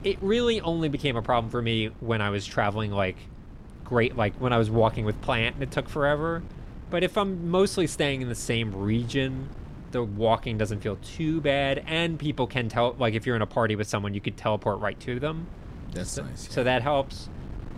it really only became a problem for me when I was traveling like great, like when I was walking with Plant and it took forever. But if I'm mostly staying in the same region, the walking doesn't feel too bad. And people can tell, like if you're in a party with someone, you could teleport right to them. That's so, nice. Yeah. So that helps.